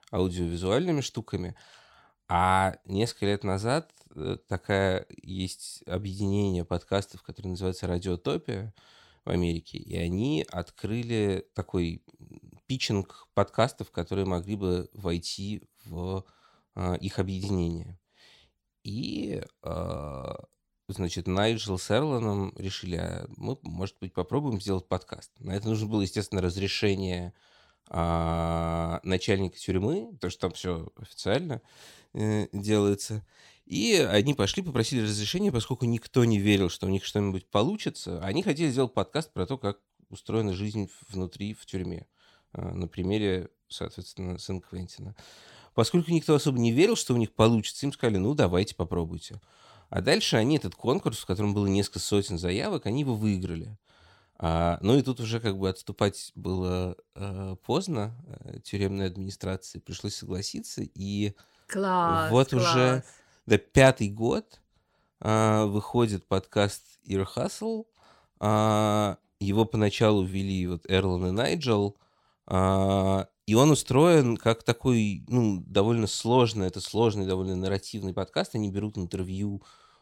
аудиовизуальными штуками. А несколько лет назад такая есть объединение подкастов, которое называется «Радиотопия» в Америке, и они открыли такой питчинг подкастов, которые могли бы войти в а, их объединение. И, а, значит, Найджел с Эрлоном решили, а мы, может быть, попробуем сделать подкаст. На это нужно было, естественно, разрешение а, начальника тюрьмы, потому что там все официально э, делается. И одни пошли, попросили разрешения, поскольку никто не верил, что у них что-нибудь получится, они хотели сделать подкаст про то, как устроена жизнь внутри в тюрьме. На примере, соответственно, Сына Квентина. Поскольку никто особо не верил, что у них получится, им сказали: ну, давайте, попробуйте. А дальше они этот конкурс, в котором было несколько сотен заявок, они его выиграли. Ну и тут уже, как бы отступать было поздно. Тюремной администрации пришлось согласиться и класс, вот класс. уже. Да, пятый год а, выходит подкаст Ир а, Его поначалу ввели Эрлан и Найджел. И он устроен как такой, ну, довольно сложный. Это сложный, довольно нарративный подкаст. Они берут интервью